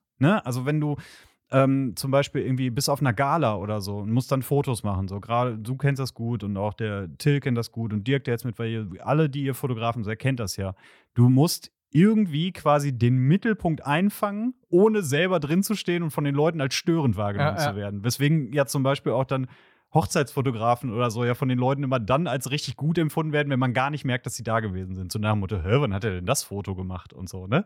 Ne? Also, wenn du ähm, zum Beispiel irgendwie bist auf einer Gala oder so und musst dann Fotos machen, so gerade du kennst das gut und auch der Till kennt das gut und Dirk, der jetzt mit weil alle, die ihr Fotografen, so kennt das ja. Du musst irgendwie quasi den Mittelpunkt einfangen, ohne selber drin zu stehen und von den Leuten als störend wahrgenommen ja, ja. zu werden. Deswegen ja zum Beispiel auch dann. Hochzeitsfotografen oder so ja von den Leuten immer dann als richtig gut empfunden werden, wenn man gar nicht merkt, dass sie da gewesen sind. So Mutter, "Hör, wann hat er denn das Foto gemacht?" und so, ne?